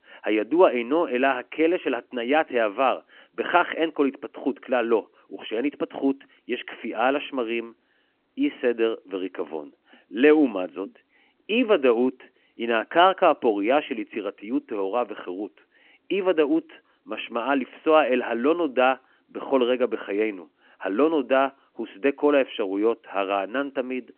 הידוע אינו אלא הכלא של התניית העבר. בכך אין כל התפתחות, כלל לא. וכשאין התפתחות, יש כפיעה על השמרים, אי-סדר וריקבון. לעומת זאת, אי-ודאות הינה הקרקע הפורייה של יצירתיות טהורה וחירות. אי-ודאות משמעה לפסוע אל הלא נודע, בכל רגע בחיינו. הלא נודע הוא שדה כל האפשרויות, הרענן תמיד,